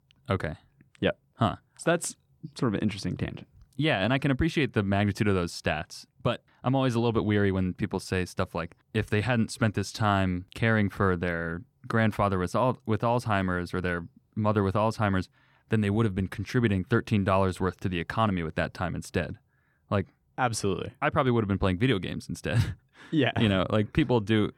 Okay. Yep. Huh. So that's sort of an interesting tangent. Yeah, and I can appreciate the magnitude of those stats, but I'm always a little bit weary when people say stuff like, "If they hadn't spent this time caring for their grandfather with al- with Alzheimer's or their mother with Alzheimer's, then they would have been contributing $13 worth to the economy with that time instead." Like, absolutely, I probably would have been playing video games instead. Yeah, you know, like people do.